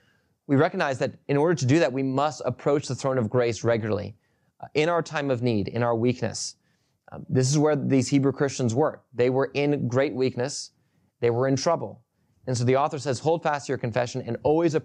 we recognize that in order to do that, we must approach the throne of grace regularly uh, in our time of need, in our weakness. Um, this is where these Hebrew Christians were. They were in great weakness, they were in trouble. And so the author says, hold fast to your confession and always